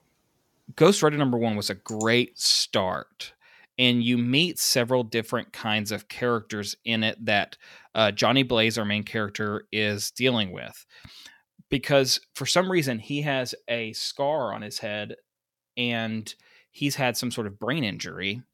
ghost rider number one was a great start and you meet several different kinds of characters in it that uh, johnny blaze our main character is dealing with because for some reason he has a scar on his head and he's had some sort of brain injury